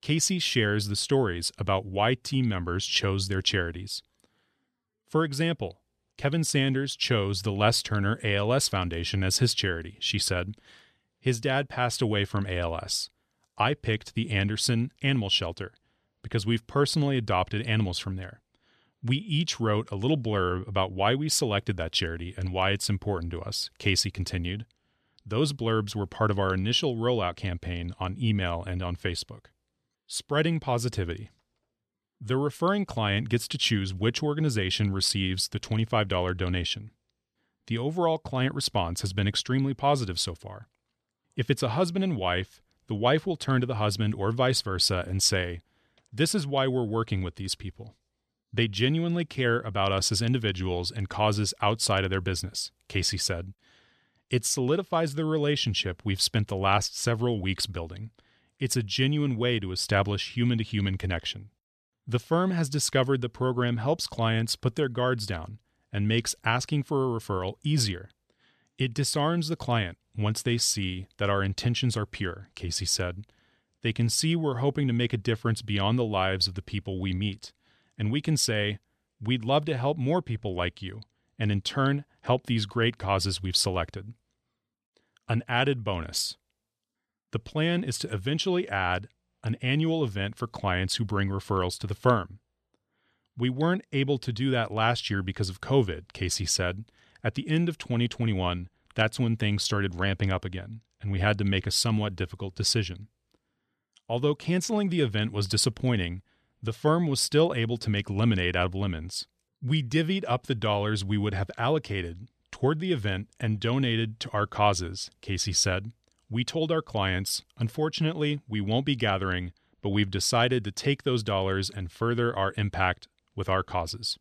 casey shares the stories about why team members chose their charities. for example kevin sanders chose the les turner als foundation as his charity she said his dad passed away from als i picked the anderson animal shelter. Because we've personally adopted animals from there. We each wrote a little blurb about why we selected that charity and why it's important to us, Casey continued. Those blurbs were part of our initial rollout campaign on email and on Facebook. Spreading positivity The referring client gets to choose which organization receives the $25 donation. The overall client response has been extremely positive so far. If it's a husband and wife, the wife will turn to the husband or vice versa and say, this is why we're working with these people. They genuinely care about us as individuals and causes outside of their business, Casey said. It solidifies the relationship we've spent the last several weeks building. It's a genuine way to establish human to human connection. The firm has discovered the program helps clients put their guards down and makes asking for a referral easier. It disarms the client once they see that our intentions are pure, Casey said. They can see we're hoping to make a difference beyond the lives of the people we meet. And we can say, We'd love to help more people like you, and in turn, help these great causes we've selected. An added bonus The plan is to eventually add an annual event for clients who bring referrals to the firm. We weren't able to do that last year because of COVID, Casey said. At the end of 2021, that's when things started ramping up again, and we had to make a somewhat difficult decision. Although canceling the event was disappointing, the firm was still able to make lemonade out of lemons. We divvied up the dollars we would have allocated toward the event and donated to our causes, Casey said. We told our clients, "Unfortunately, we won't be gathering, but we've decided to take those dollars and further our impact with our causes."